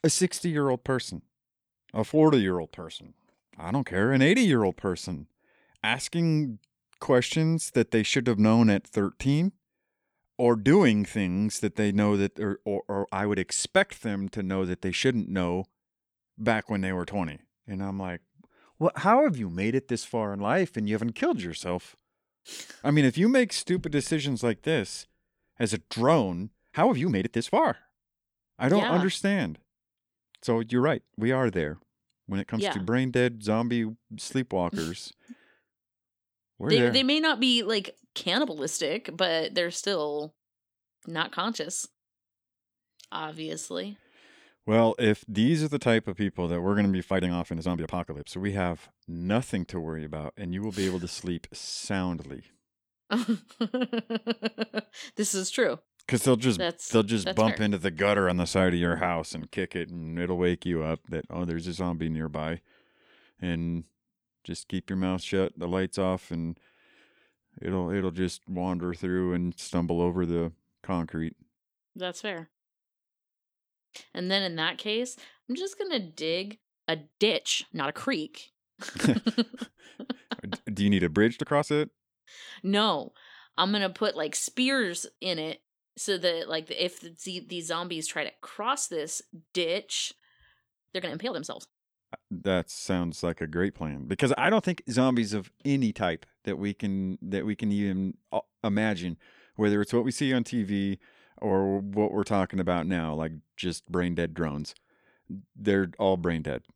a sixty year old person a forty year old person i don't care an eighty year old person asking questions that they should have known at thirteen or doing things that they know that or, or or I would expect them to know that they shouldn't know back when they were twenty. And I'm like, Well, how have you made it this far in life and you haven't killed yourself? I mean, if you make stupid decisions like this as a drone, how have you made it this far? I don't yeah. understand. So you're right. We are there when it comes yeah. to brain dead zombie sleepwalkers. They, they may not be like cannibalistic, but they're still not conscious. Obviously. Well, if these are the type of people that we're going to be fighting off in a zombie apocalypse, we have nothing to worry about and you will be able to sleep soundly. this is true. Cuz they'll just that's, they'll just bump her. into the gutter on the side of your house and kick it and it'll wake you up that oh there's a zombie nearby and just keep your mouth shut. The lights off, and it'll it'll just wander through and stumble over the concrete. That's fair. And then in that case, I'm just gonna dig a ditch, not a creek. Do you need a bridge to cross it? No, I'm gonna put like spears in it so that like if the, see, these zombies try to cross this ditch, they're gonna impale themselves. That sounds like a great plan because I don't think zombies of any type that we can that we can even imagine whether it's what we see on TV or what we're talking about now like just brain dead drones they're all brain dead